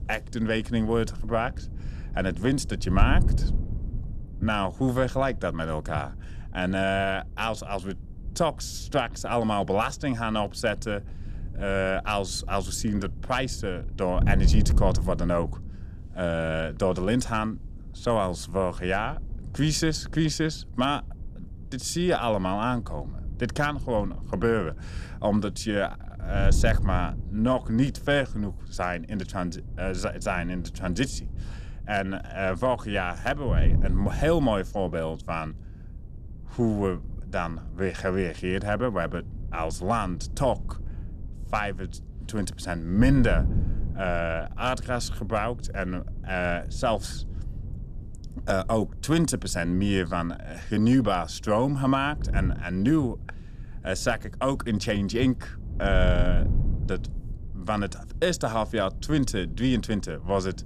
echt in rekening wordt gebruikt? En het winst dat je maakt, nou, hoe vergelijk dat met elkaar? En uh, als, als we toch straks allemaal belasting gaan opzetten, uh, als, als we zien dat prijzen door energietekorten, wat dan ook, uh, door de lint gaan, zoals vorig jaar, crisis, crisis, maar. Dit zie je allemaal aankomen. Dit kan gewoon gebeuren. Omdat je uh, zeg maar. Nog niet ver genoeg zijn. In de, transi- uh, zijn in de transitie. En uh, vorig jaar. Hebben wij een heel mooi voorbeeld. Van hoe we. Dan weer gereageerd hebben. We hebben als land toch. 25% minder. Uh, aardgas gebruikt. En uh, zelfs. Uh, ook 20% meer van hernieuwbaar uh, stroom gemaakt. En nu uh, zag ik ook in Change Inc. Uh, dat van het eerste halfjaar 2023 was